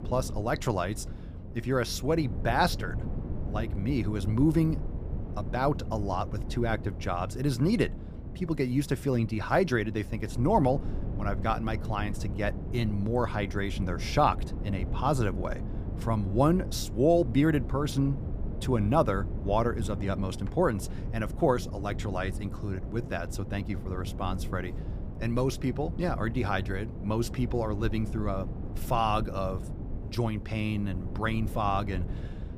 plus electrolytes. If you're a sweaty bastard like me who is moving about a lot with two active jobs, it is needed. People get used to feeling dehydrated. They think it's normal. When I've gotten my clients to get in more hydration, they're shocked in a positive way. From one swole bearded person to another, water is of the utmost importance. And of course, electrolytes included with that. So thank you for the response, Freddie. And most people, yeah, are dehydrated. Most people are living through a fog of joint pain and brain fog and